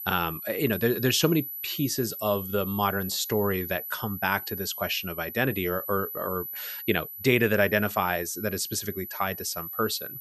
you know, there, there's so many pieces of the modern story that come back to this question of identity or, or, or, you know, data that identifies that is specifically tied to some person.